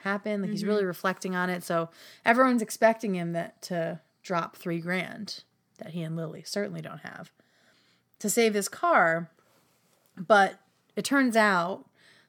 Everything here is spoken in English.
happened. Like He's mm-hmm. really reflecting on it. So everyone's expecting him that, to drop three grand that he and Lily certainly don't have to save this car. But it turns out